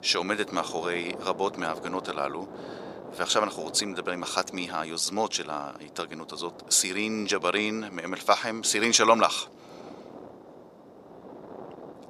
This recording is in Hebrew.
שעומדת מאחורי רבות מההפגנות הללו, ועכשיו אנחנו רוצים לדבר עם אחת מהיוזמות של ההתארגנות הזאת, סירין ג'בארין מאום אל-פחם. סירין, שלום לך.